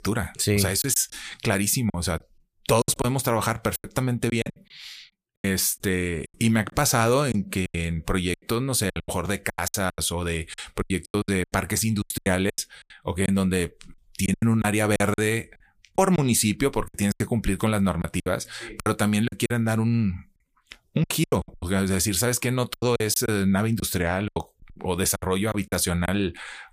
Sí. O sea, eso es clarísimo, o sea, todos podemos trabajar perfectamente bien. Este, y me ha pasado en que en proyectos, no sé, a lo mejor de casas o de proyectos de parques industriales o okay, que en donde tienen un área verde por municipio, porque tienes que cumplir con las normativas, pero también le quieren dar un, un giro. O okay? sea, decir, sabes que no todo es eh, nave industrial o, o desarrollo habitacional,